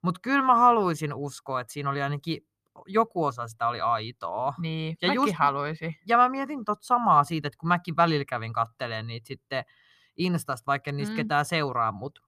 Mutta kyllä mä haluaisin uskoa, että siinä oli ainakin joku osa sitä oli aitoa. Niin, mäkin ja, ja mä mietin tot samaa siitä, että kun mäkin välillä kävin katteleen niitä sitten instasta, vaikka niistä mm. ketään seuraa, mut,